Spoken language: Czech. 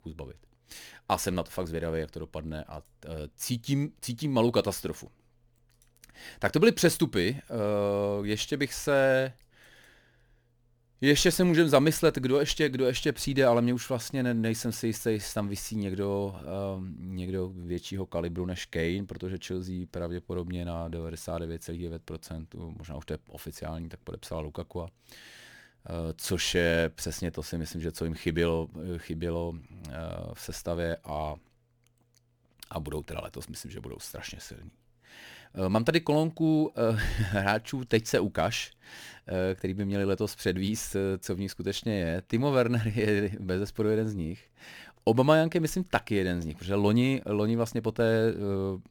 zbavit. A jsem na to fakt zvědavý, jak to dopadne a cítím, cítím malou katastrofu. Tak to byly přestupy. Ještě bych se... Ještě se můžem zamyslet, kdo ještě, kdo ještě přijde, ale mě už vlastně ne, nejsem si jistý, jestli tam vysí někdo, někdo, většího kalibru než Kane, protože Chelsea pravděpodobně na 99,9%, možná už to je oficiální, tak podepsala Lukaku. a což je přesně to si myslím, že co jim chybilo, chybilo v sestavě a, a, budou teda letos, myslím, že budou strašně silní. Mám tady kolonku hráčů Teď se ukaž, který by měli letos předvíst, co v ní skutečně je. Timo Werner je bez jeden z nich. Obama Janky myslím taky jeden z nich, protože loni, loni vlastně po té,